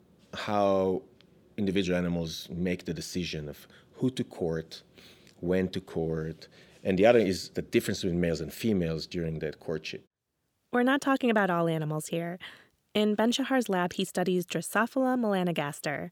how individual animals make the decision of who to court, when to court, and the other is the difference between males and females during that courtship. We're not talking about all animals here. In Ben Shahar's lab, he studies Drosophila melanogaster,